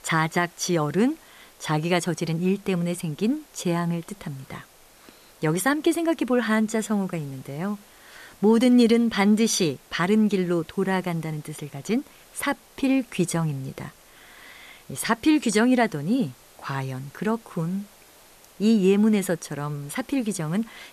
자작지열은 자기가 저지른 일 때문에 생긴 재앙을 뜻합니다. 여기서 함께 생각해 볼 한자성어가 있는데요. 모든 일은 반드시 바른 길로 돌아간다는 뜻을 가진 사필귀정입니다. 사필귀정이라더니 과연 그렇군. 이 예문에서처럼 사필 규정은